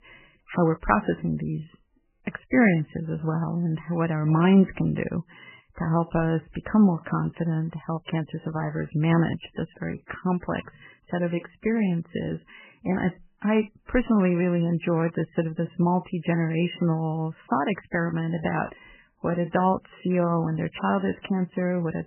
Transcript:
how we're processing these experiences as well and how, what our minds can do to help us become more confident, help cancer survivors manage this very complex set of experiences. And I I personally really enjoyed this sort of this multi-generational thought experiment about, what adults feel when their child has cancer, what